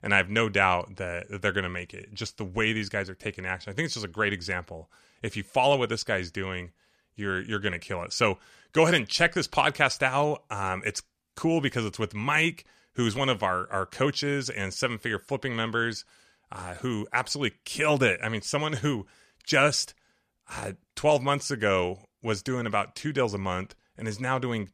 And I have no doubt that they're going to make it just the way these guys are taking action. I think it's just a great example. If you follow what this guy's doing, you're, you're going to kill it. So go ahead and check this podcast out. Um, it's cool because it's with Mike. Who's one of our our coaches and seven figure flipping members uh, who absolutely killed it? I mean someone who just uh, twelve months ago was doing about two deals a month and is now doing